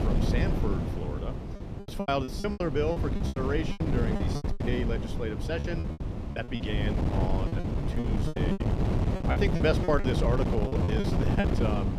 from Sanford, Florida, has filed a similar bill for consideration during the 60 day legislative session that began on Tuesday. I think the best part of this article is that, um, uh,